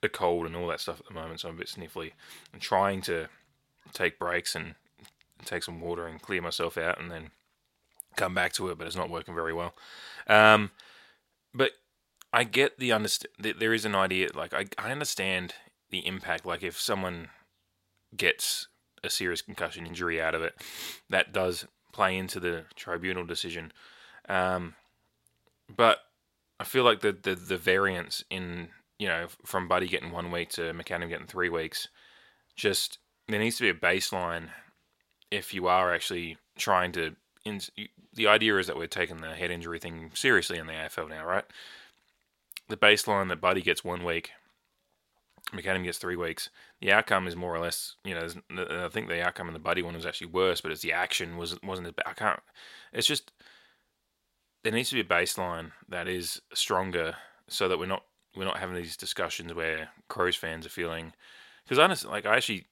a cold and all that stuff at the moment. So I'm a bit sniffly. I'm trying to take breaks and take some water and clear myself out and then come back to it, but it's not working very well. Um, but I get the, underst- there is an idea, like, I, I understand the impact. Like, if someone gets a serious concussion injury out of it, that does play into the tribunal decision. Um, but I feel like the the the variance in, you know, from Buddy getting one week to McAdam getting three weeks, just there needs to be a baseline if you are actually trying to. In, the idea is that we're taking the head injury thing seriously in the AFL now, right? The baseline that Buddy gets one week, McAdam gets three weeks, the outcome is more or less, you know, I think the outcome in the Buddy one was actually worse, but it's the action wasn't as bad. I can't. It's just. There needs to be a baseline that is stronger so that we're not we're not having these discussions where Crows fans are feeling. Because like, I